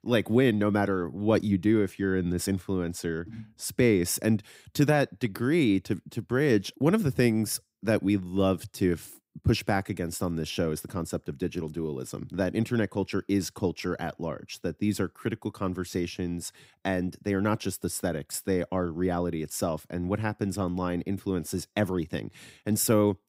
like win no matter what you do if you're in this influencer mm-hmm. space and to that degree to to bridge one of the things that we love to f- Push back against on this show is the concept of digital dualism that internet culture is culture at large, that these are critical conversations and they are not just aesthetics, they are reality itself. And what happens online influences everything. And so